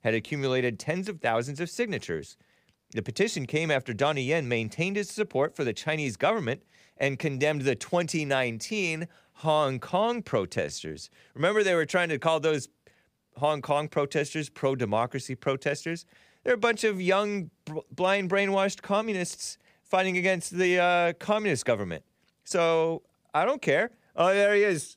had accumulated tens of thousands of signatures. The petition came after Donnie Yen maintained his support for the Chinese government and condemned the 2019 Hong Kong protesters. Remember, they were trying to call those Hong Kong protesters pro democracy protesters? They're a bunch of young, b- blind, brainwashed communists fighting against the uh, communist government. So I don't care. Oh, there he is.